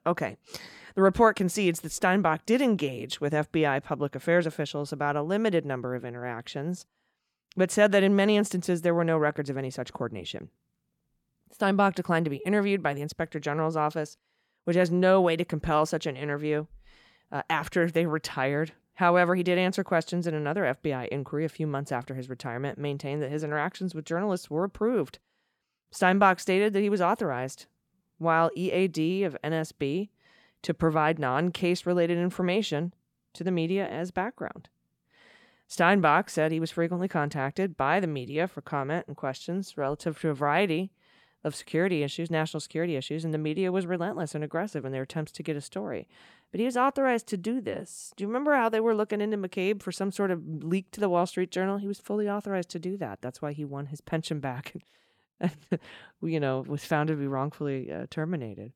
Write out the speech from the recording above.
okay the report concedes that steinbach did engage with fbi public affairs officials about a limited number of interactions but said that in many instances there were no records of any such coordination. steinbach declined to be interviewed by the inspector general's office which has no way to compel such an interview uh, after they retired however he did answer questions in another fbi inquiry a few months after his retirement maintained that his interactions with journalists were approved. Steinbach stated that he was authorized, while EAD of NSB, to provide non case related information to the media as background. Steinbach said he was frequently contacted by the media for comment and questions relative to a variety of security issues, national security issues, and the media was relentless and aggressive in their attempts to get a story. But he was authorized to do this. Do you remember how they were looking into McCabe for some sort of leak to the Wall Street Journal? He was fully authorized to do that. That's why he won his pension back. you know, was found to be wrongfully uh, terminated.